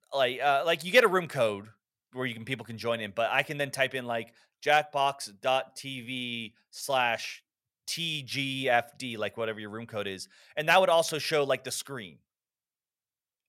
Like, uh, like you get a room code where you can people can join in but I can then type in like jackbox.tv slash tgfd like whatever your room code is and that would also show like the screen